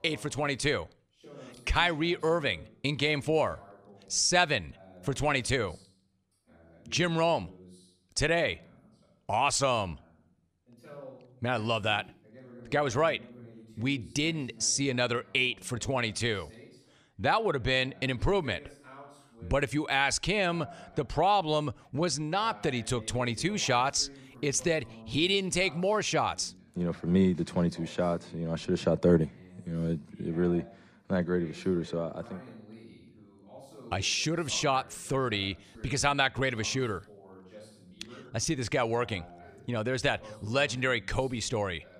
eight for 22. Kyrie Irving in game four, seven for 22. Jim Rome today, awesome. Man, I love that. The guy was right. We didn't see another eight for 22. That would have been an improvement. But if you ask him, the problem was not that he took 22 shots, it's that he didn't take more shots. You know, for me, the 22 shots, you know, I should have shot 30. You know, it, it really, I'm not great of a shooter. So I think that. I should have shot 30 because I'm not great of a shooter. I see this guy working. You know, there's that legendary Kobe story